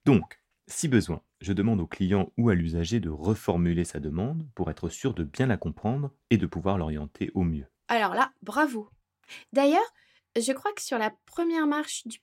Donc, si besoin, je demande au client ou à l'usager de reformuler sa demande pour être sûr de bien la comprendre et de pouvoir l'orienter au mieux. Alors là, bravo. D'ailleurs, je crois que sur la première marche du